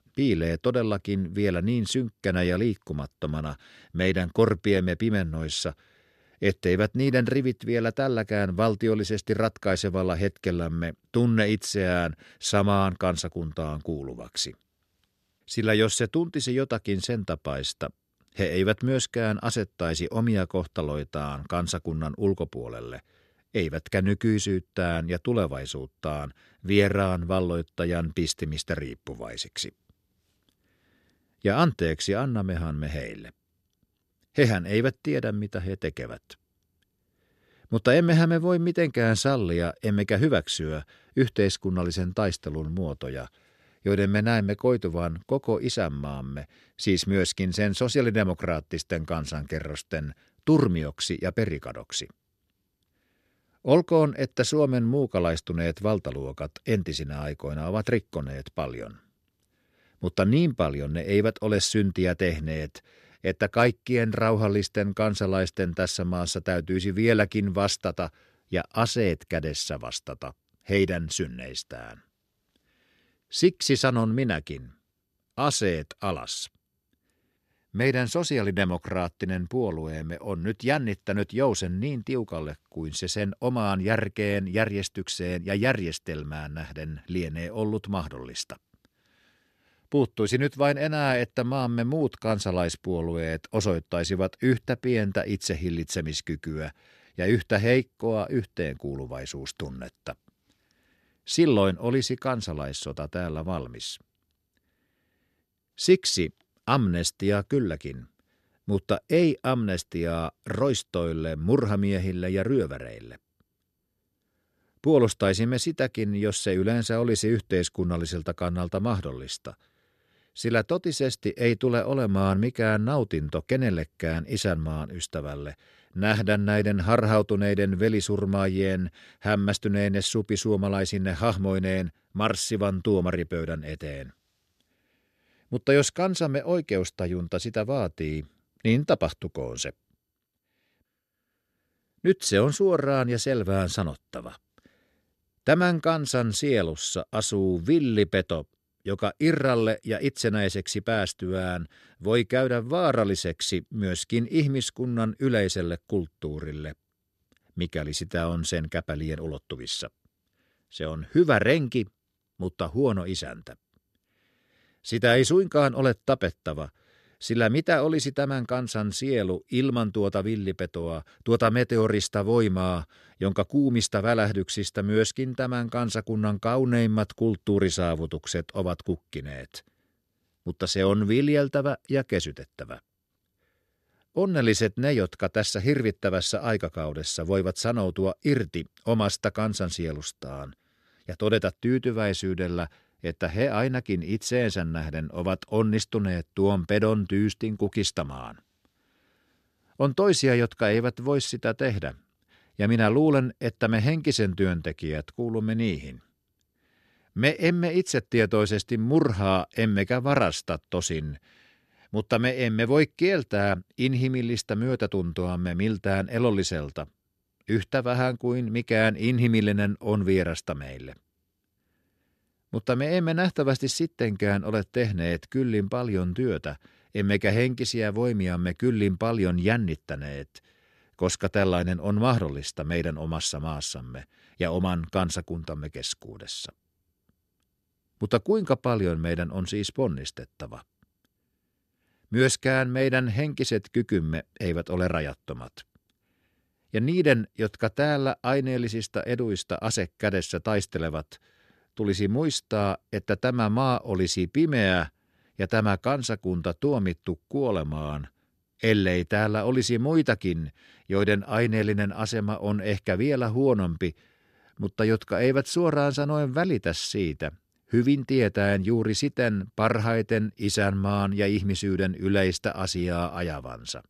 piilee todellakin vielä niin synkkänä ja liikkumattomana meidän korpiemme pimennoissa, etteivät niiden rivit vielä tälläkään valtiollisesti ratkaisevalla hetkellämme tunne itseään samaan kansakuntaan kuuluvaksi. Sillä jos se tuntisi jotakin sen tapaista, he eivät myöskään asettaisi omia kohtaloitaan kansakunnan ulkopuolelle, eivätkä nykyisyyttään ja tulevaisuuttaan vieraan valloittajan pistimistä riippuvaisiksi. Ja anteeksi annammehan me heille. Hehän eivät tiedä, mitä he tekevät. Mutta emmehän me voi mitenkään sallia, emmekä hyväksyä, yhteiskunnallisen taistelun muotoja. Joiden me näemme koituvan koko isänmaamme, siis myöskin sen sosialidemokraattisten kansankerrosten turmioksi ja perikadoksi. Olkoon, että Suomen muukalaistuneet valtaluokat entisinä aikoina ovat rikkoneet paljon. Mutta niin paljon ne eivät ole syntiä tehneet, että kaikkien rauhallisten kansalaisten tässä maassa täytyisi vieläkin vastata ja aseet kädessä vastata heidän synneistään. Siksi sanon minäkin, aseet alas. Meidän sosiaalidemokraattinen puolueemme on nyt jännittänyt jousen niin tiukalle kuin se sen omaan järkeen, järjestykseen ja järjestelmään nähden lienee ollut mahdollista. Puuttuisi nyt vain enää, että maamme muut kansalaispuolueet osoittaisivat yhtä pientä itsehillitsemiskykyä ja yhtä heikkoa yhteenkuuluvaisuustunnetta. Silloin olisi kansalaissota täällä valmis. Siksi amnestia kylläkin, mutta ei amnestia roistoille, murhamiehille ja ryöväreille. Puolustaisimme sitäkin, jos se yleensä olisi yhteiskunnalliselta kannalta mahdollista – sillä totisesti ei tule olemaan mikään nautinto kenellekään isänmaan ystävälle nähdä näiden harhautuneiden velisurmaajien, hämmästyneenne supisuomalaisinne hahmoineen marssivan tuomaripöydän eteen. Mutta jos kansamme oikeustajunta sitä vaatii, niin tapahtukoon se. Nyt se on suoraan ja selvään sanottava. Tämän kansan sielussa asuu villipeto, joka irralle ja itsenäiseksi päästyään voi käydä vaaralliseksi myöskin ihmiskunnan yleiselle kulttuurille mikäli sitä on sen käpälien ulottuvissa se on hyvä renki mutta huono isäntä sitä ei suinkaan ole tapettava sillä mitä olisi tämän kansan sielu ilman tuota villipetoa, tuota meteorista voimaa, jonka kuumista välähdyksistä myöskin tämän kansakunnan kauneimmat kulttuurisaavutukset ovat kukkineet. Mutta se on viljeltävä ja kesytettävä. Onnelliset ne, jotka tässä hirvittävässä aikakaudessa voivat sanoutua irti omasta kansansielustaan ja todeta tyytyväisyydellä, että he ainakin itseensä nähden ovat onnistuneet tuon pedon tyystin kukistamaan. On toisia, jotka eivät voi sitä tehdä, ja minä luulen, että me henkisen työntekijät kuulumme niihin. Me emme itsetietoisesti murhaa emmekä varasta tosin, mutta me emme voi kieltää inhimillistä myötätuntoamme miltään elolliselta, yhtä vähän kuin mikään inhimillinen on vierasta meille. Mutta me emme nähtävästi sittenkään ole tehneet kyllin paljon työtä, emmekä henkisiä voimiamme kyllin paljon jännittäneet, koska tällainen on mahdollista meidän omassa maassamme ja oman kansakuntamme keskuudessa. Mutta kuinka paljon meidän on siis ponnistettava? Myöskään meidän henkiset kykymme eivät ole rajattomat. Ja niiden, jotka täällä aineellisista eduista ase kädessä taistelevat, tulisi muistaa, että tämä maa olisi pimeä ja tämä kansakunta tuomittu kuolemaan, ellei täällä olisi muitakin, joiden aineellinen asema on ehkä vielä huonompi, mutta jotka eivät suoraan sanoen välitä siitä, hyvin tietäen juuri siten parhaiten isänmaan ja ihmisyyden yleistä asiaa ajavansa.